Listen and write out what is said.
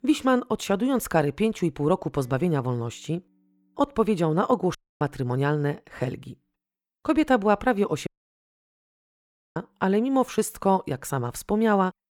Wiśman, odsiadując z kary 5,5 roku pozbawienia wolności, odpowiedział na ogłoszenie matrymonialne Helgi. Kobieta była prawie 18 ale mimo wszystko, jak sama wspomniała,